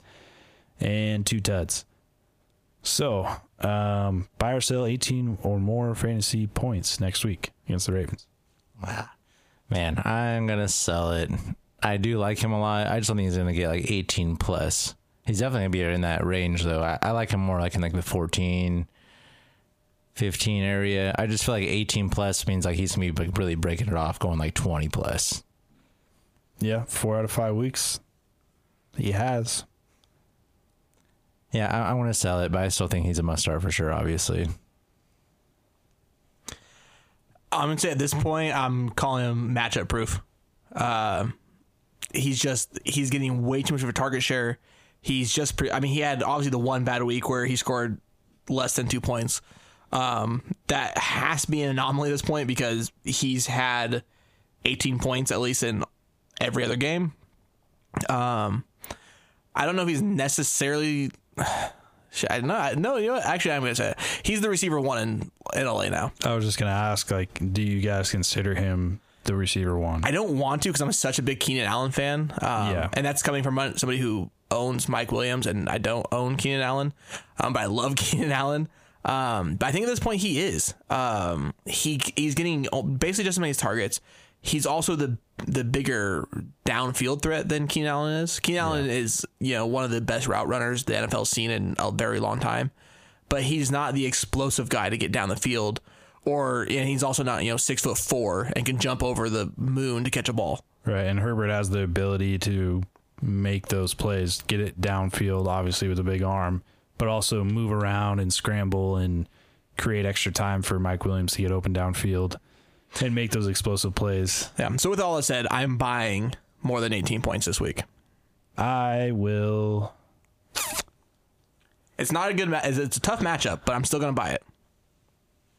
and two tuts. So, um, buy or sell eighteen or more fantasy points next week against the Ravens? Wow. man, I'm gonna sell it. I do like him a lot. I just don't think he's gonna get like eighteen plus. He's definitely gonna be in that range though. I, I like him more like in like the 14, 15 area. I just feel like eighteen plus means like he's gonna be like really breaking it off, going like twenty plus. Yeah, four out of five weeks. He has. Yeah, I I wanna sell it, but I still think he's a must start for sure, obviously. I'm gonna say at this point I'm calling him matchup proof. Um uh, He's just he's getting way too much of a target share. he's just pre- i mean he had obviously the one bad week where he scored less than two points um that has to be an anomaly at this point because he's had eighteen points at least in every other game um I don't know if he's necessarily I not no you know what? actually i'm gonna say it. he's the receiver one in in l a now I was just gonna ask like do you guys consider him? The receiver one. I don't want to because I'm such a big Keenan Allen fan. Um, yeah, and that's coming from my, somebody who owns Mike Williams and I don't own Keenan Allen, um, but I love Keenan Allen. Um, but I think at this point he is. Um, he he's getting basically just as many targets. He's also the the bigger downfield threat than Keenan Allen is. Keenan yeah. Allen is you know one of the best route runners the NFL's seen in a very long time, but he's not the explosive guy to get down the field. Or he's also not you know six foot four and can jump over the moon to catch a ball. Right, and Herbert has the ability to make those plays, get it downfield, obviously with a big arm, but also move around and scramble and create extra time for Mike Williams to get open downfield and make those explosive plays. Yeah. So with all that said, I'm buying more than 18 points this week. I will. It's not a good. It's a tough matchup, but I'm still going to buy it.